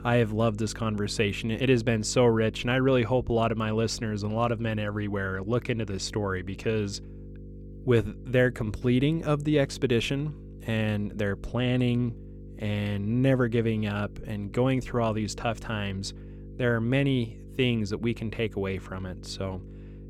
I have loved this conversation. It has been so rich, and I really hope a lot of my listeners and a lot of men everywhere look into this story because with their completing of the expedition and their planning and never giving up and going through all these tough times, there are many things that we can take away from it. So,